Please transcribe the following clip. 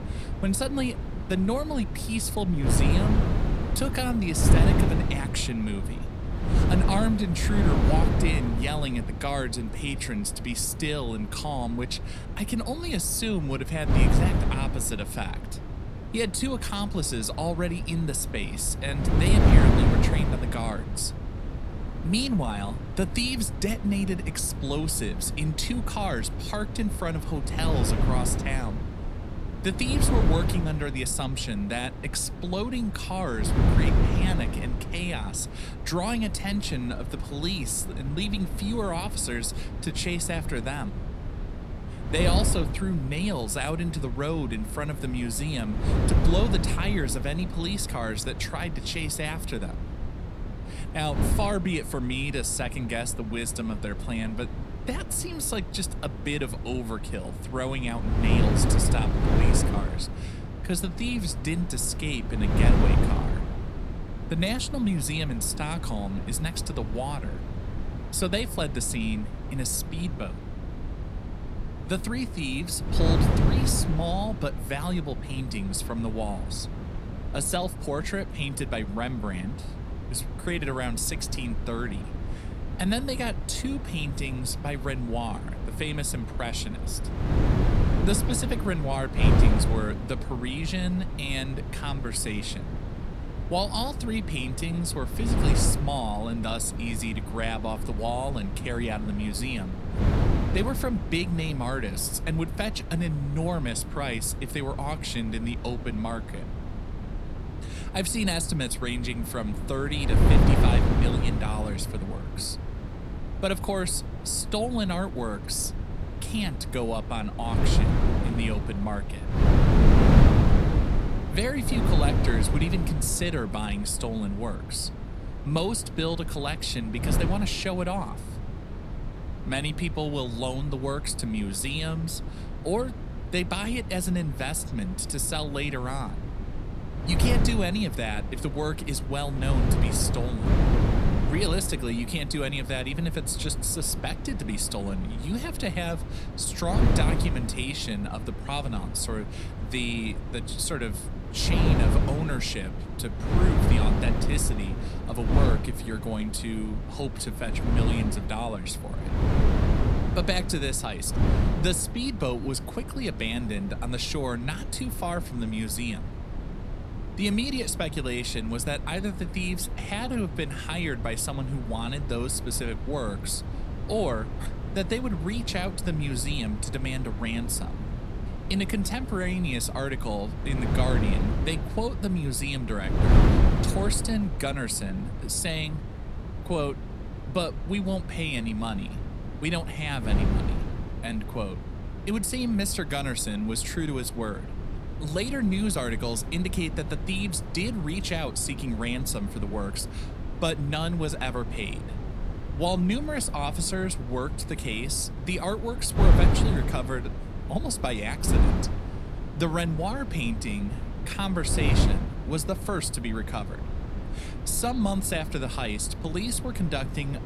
when suddenly the normally peaceful museum took on the aesthetic of an action movie. An armed intruder walked in, yelling at the guards and patrons to be still and calm, which I can only assume would have had the exact opposite effect. He had two accomplices already in the space, and they apparently were trained on the guards. Meanwhile, the thieves detonated explosives in two cars parked in front of hotels across town. The thieves were working under the assumption that exploding cars would create panic and chaos, drawing attention of the police and leaving fewer officers to chase after them. They also threw nails out into the road in front of the museum to blow the tires of any police cars that tried to chase after them. Now far be it for me to second guess the wisdom of their plan but that seems like just a bit of overkill throwing out nails to stop police cars because the thieves didn't escape in a getaway car the national museum in stockholm is next to the water so they fled the scene in a speedboat the three thieves pulled 3 small but valuable paintings from the walls a self-portrait painted by rembrandt was created around 1630 and then they got two paintings by renoir the famous impressionist the specific renoir paintings were the parisian and conversation while all three paintings were physically small and thus easy to grab off the wall and carry out of the museum they were from big name artists and would fetch an enormous price if they were auctioned in the open market I've seen estimates ranging from $30 to $55 million for the works. But of course, stolen artworks can't go up on auction in the open market. Very few collectors would even consider buying stolen works. Most build a collection because they want to show it off. Many people will loan the works to museums or they buy it as an investment to sell later on. You can't do any of that if the work is well known to be stolen. Realistically, you can't do any of that even if it's just suspected to be stolen. You have to have strong documentation of the provenance or the, the sort of chain of ownership to prove the authenticity of a work if you're going to hope to fetch millions of dollars for it. But back to this heist the speedboat was quickly abandoned on the shore not too far from the museum. The immediate speculation was that either the thieves had to have been hired by someone who wanted those specific works, or that they would reach out to the museum to demand a ransom. In a contemporaneous article in The Guardian, they quote the museum director, Torsten Gunnarsson, saying, quote, But we won't pay any money. We don't have any money. End quote. It would seem Mr. Gunnarsson was true to his word. Later news articles indicate that the thieves did reach out seeking ransom for the works, but none was ever paid. While numerous officers worked the case, the artworks were eventually recovered almost by accident. The Renoir painting, Conversation, was the first to be recovered. Some months after the heist, police were conducting